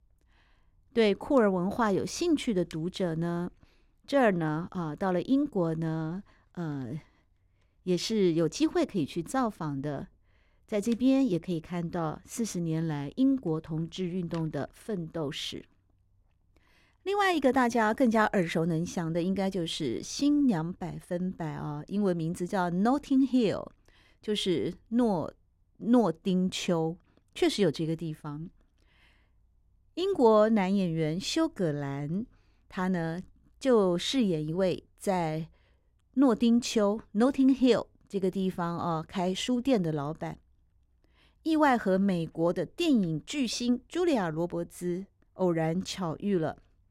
对酷儿文化有兴趣的读者呢，这儿呢啊，到了英国呢，呃。也是有机会可以去造访的，在这边也可以看到四十年来英国同志运动的奋斗史。另外一个大家更加耳熟能详的，应该就是《新娘百分百》哦，英文名字叫 Notting Hill，就是诺诺丁丘，确实有这个地方。英国男演员休格兰，他呢就饰演一位在。诺丁丘 （Notting Hill） 这个地方啊，开书店的老板意外和美国的电影巨星茱莉亚·罗伯兹偶然巧遇了